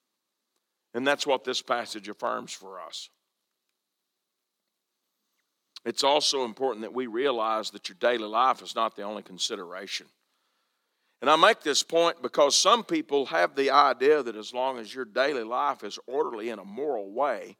And that's what this passage affirms for us. It's also important that we realize that your daily life is not the only consideration. And I make this point because some people have the idea that as long as your daily life is orderly in a moral way,